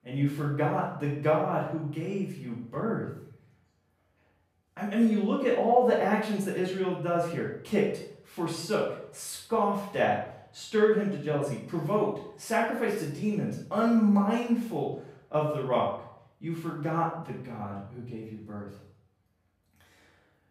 And you forgot the God who gave you birth. I mean, you look at all the actions that Israel does here kicked, forsook, scoffed at, stirred him to jealousy, provoked, sacrificed to demons, unmindful of the rock. You forgot the God who gave you birth.